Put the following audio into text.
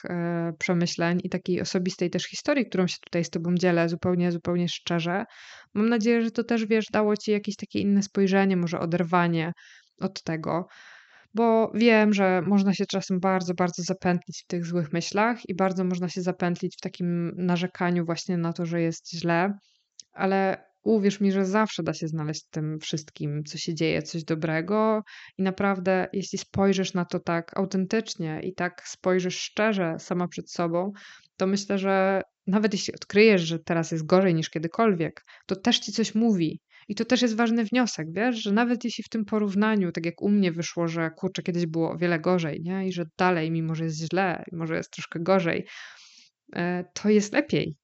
e, przemyśleń i takiej osobistej też historii, którą się tutaj z Tobą dzielę, zupełnie, zupełnie szczerze. Mam nadzieję, że to też wiesz, dało Ci jakieś takie inne spojrzenie, może oderwanie od tego, bo wiem, że można się czasem bardzo, bardzo zapętlić w tych złych myślach i bardzo można się zapętlić w takim narzekaniu właśnie na to, że jest źle, ale. Uwierz mi, że zawsze da się znaleźć tym wszystkim, co się dzieje, coś dobrego. I naprawdę, jeśli spojrzysz na to tak autentycznie i tak spojrzysz szczerze, sama przed sobą, to myślę, że nawet jeśli odkryjesz, że teraz jest gorzej, niż kiedykolwiek, to też ci coś mówi. I to też jest ważny wniosek: wiesz, że nawet jeśli w tym porównaniu, tak jak u mnie wyszło, że kurczę, kiedyś było o wiele gorzej, nie? i że dalej, mimo że jest źle, może jest troszkę gorzej, to jest lepiej,